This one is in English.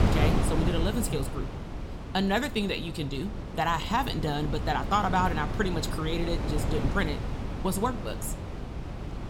Okay. So we did a living skills group. Another thing that you can do that I haven't done, but that I thought about and I pretty much created it, just didn't print it was workbooks.